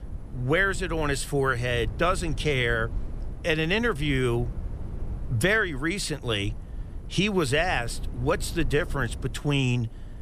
Wears it on his forehead, doesn't care. In an interview very recently, he was asked, What's the difference between